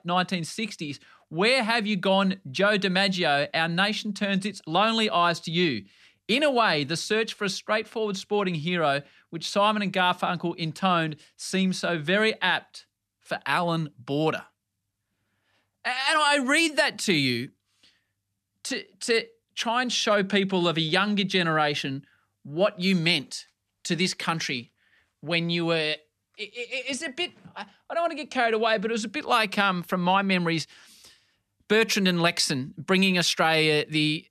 1960s Where have you gone, Joe DiMaggio? Our nation turns its lonely eyes to you. In a way, the search for a straightforward sporting hero, which Simon and Garfunkel intoned, seems so very apt for Alan Border. And I read that to you to to try and show people of a younger generation what you meant to this country when you were. It's a bit, I don't want to get carried away, but it was a bit like um from my memories Bertrand and Lexon bringing Australia the.